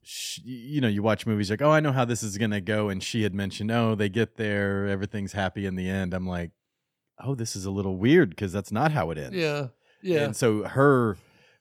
she, you know, you watch movies like, oh, I know how this is gonna go. And she had mentioned, oh, they get there, everything's happy in the end. I'm like, oh, this is a little weird because that's not how it ends. Yeah, yeah. And so her